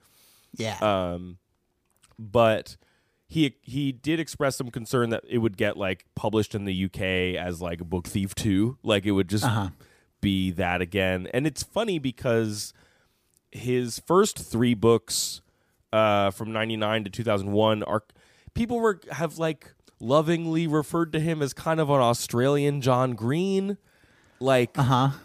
yeah um but he he did express some concern that it would get like published in the UK as like a book thief two like it would just uh-huh. be that again and it's funny because his first three books uh, from ninety nine to two thousand one are people were have like lovingly referred to him as kind of an Australian John Green like uh-huh.